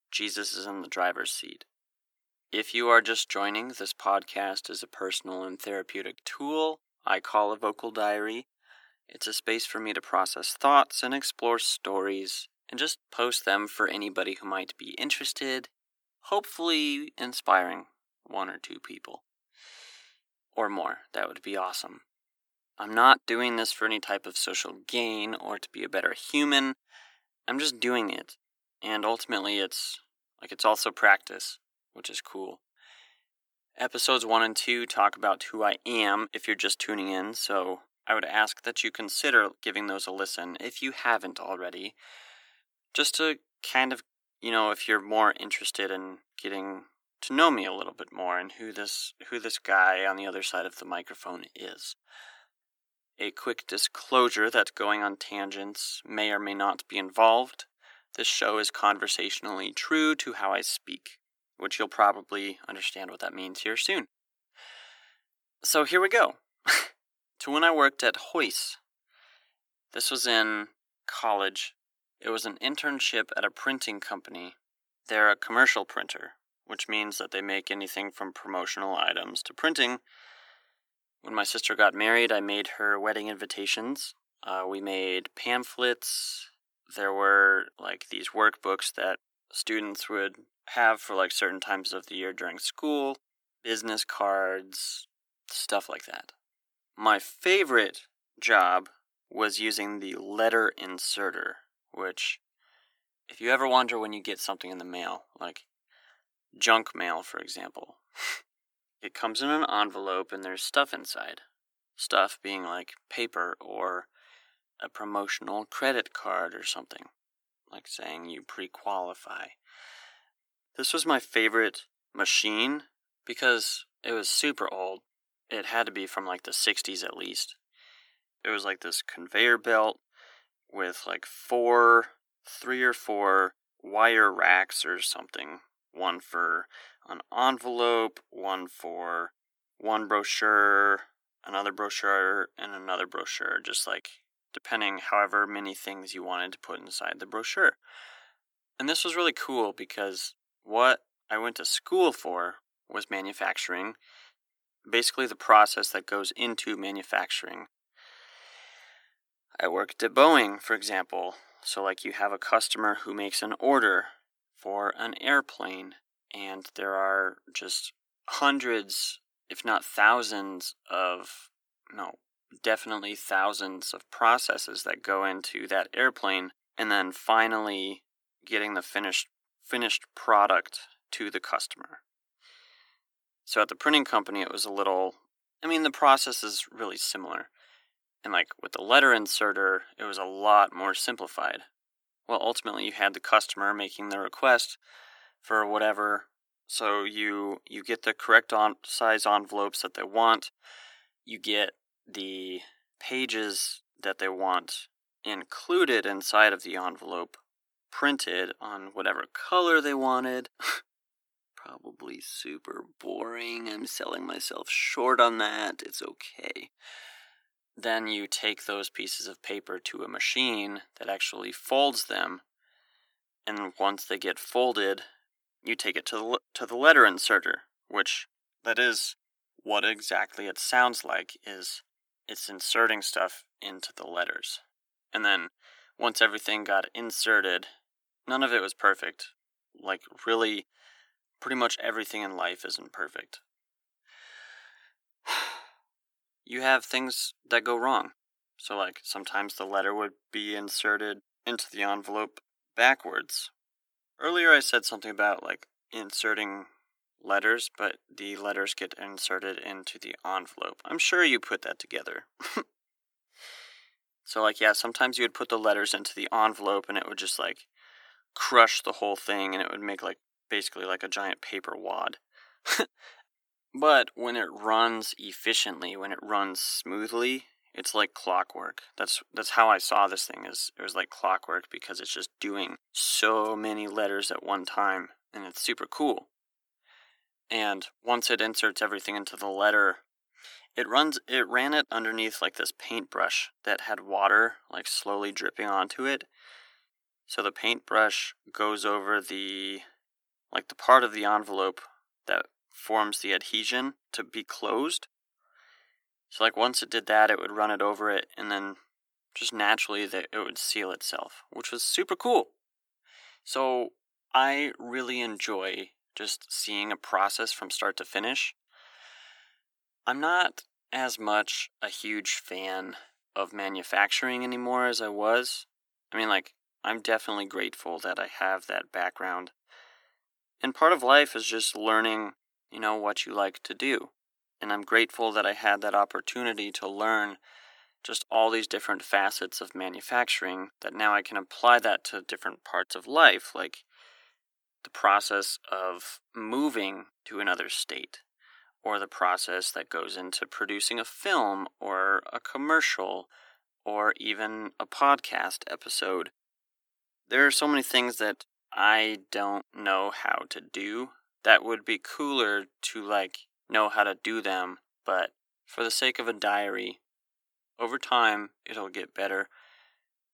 Jesus is in the driver's seat. If you are just joining, this podcast is a personal and therapeutic tool I call a vocal diary. It's a space for me to process thoughts and explore stories and just post them for anybody who might be interested hopefully inspiring one or two people or more that would be awesome i'm not doing this for any type of social gain or to be a better human i'm just doing it and ultimately it's like it's also practice which is cool episodes one and two talk about who i am if you're just tuning in so i would ask that you consider giving those a listen if you haven't already just to kind of you know if you're more interested in getting to know me a little bit more and who this who this guy on the other side of the microphone is a quick disclosure that going on tangents may or may not be involved this show is conversationally true to how i speak which you'll probably understand what that means here soon so here we go to when i worked at hoist this was in college it was an internship at a printing company. they're a commercial printer, which means that they make anything from promotional items to printing. when my sister got married, i made her wedding invitations. Uh, we made pamphlets. there were like these workbooks that students would have for like certain times of the year during school, business cards, stuff like that. my favorite job was using the letter inserter. Which, if you ever wonder when you get something in the mail, like junk mail, for example, it comes in an envelope and there's stuff inside. Stuff being like paper or a promotional credit card or something, like saying you pre qualify. This was my favorite machine because it was super old. It had to be from like the 60s at least. It was like this conveyor belt. With like four, three or four wire racks or something. One for an envelope, one for one brochure, another brochure, and another brochure, just like depending however many things you wanted to put inside the brochure. And this was really cool because what I went to school for was manufacturing, basically, the process that goes into manufacturing. I work at Boeing, for example. So like you have a customer who makes an order for an airplane, and there are just hundreds, if not thousands, of no, definitely thousands of processes that go into that airplane and then finally getting the finished finished product to the customer. So at the printing company it was a little I mean, the process is really similar and like with the letter inserter it was a lot more simplified well ultimately you had the customer making the request for whatever so you you get the correct on size envelopes that they want you get the pages that they want included inside of the envelope printed on whatever color they wanted probably super boring i'm selling myself short on that it's okay then you take those pieces of paper to a machine that actually folds them and once they get folded you take it to the letter inserter which that is what exactly it sounds like is it's inserting stuff into the letters and then once everything got inserted none of it was perfect like really pretty much everything in life isn't perfect you have things that go wrong. So, like, sometimes the letter would be inserted into the envelope backwards. Earlier, I said something about like inserting letters, but the letters get inserted into the envelope. I'm sure you put that together. so, like, yeah, sometimes you would put the letters into the envelope and it would just like crush the whole thing and it would make like basically like a giant paper wad. but when it runs efficiently when it runs smoothly it's like clockwork that's that's how i saw this thing is it was like clockwork because it's just doing so many letters at one time and it's super cool and once it inserts everything into the letter it runs it ran it underneath like this paintbrush that had water like slowly dripping onto it so the paintbrush goes over the like the part of the envelope that Forms the adhesion to be closed. So, like, once it did that, it would run it over it and then just naturally that it would seal itself, which was super cool. So, I really enjoy just seeing a process from start to finish. I'm not as much a huge fan of manufacturing anymore as I was. I mean, like, I'm definitely grateful that I have that background. And part of life is just learning. You know what you like to do. And I'm grateful that I had that opportunity to learn just all these different facets of manufacturing that now I can apply that to different parts of life, like the process of moving to another state or the process that goes into producing a film or a commercial or even a podcast episode. There are so many things that I don't know how to do. That would be cooler to like know how to do them, but for the sake of a diary, over time it'll get better.